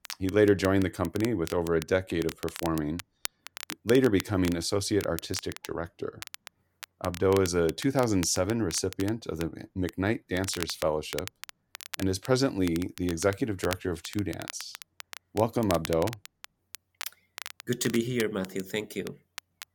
He later joined the company with over a decade of performing, later becoming Associate Artistic Director. Abdo is a 2007 recipient of the McKnight Dancers Fellowship and is presently the Executive Director of Two Dance. Welcome, Abdo. Good to be here, Matthew. Thank you